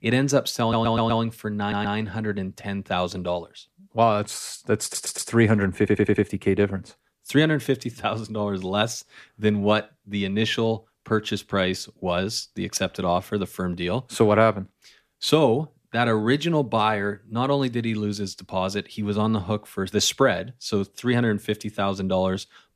it ends up selling for $910000 wow that's that's $350k difference $350000 less than what the initial purchase price was the accepted offer the firm deal so what happened so that original buyer not only did he lose his deposit he was on the hook for the spread so $350000